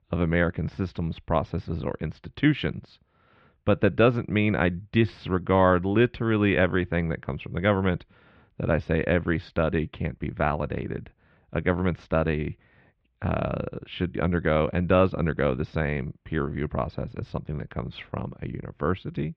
of American systems, processes, or institutions, but that doesn't mean I disregard literally everything that comes from the government, that I say every study can't be validated. A government study uh, should undergo and does undergo the same peer review process as something that comes from a university.